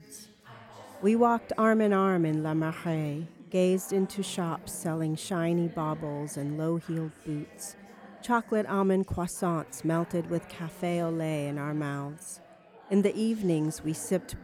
We walked arm in arm in La Marais, gazed into shops selling shiny baubles and low heeled boots, chocolate almond croissants melted with cafe au lait in our mouths in the evenings we sipped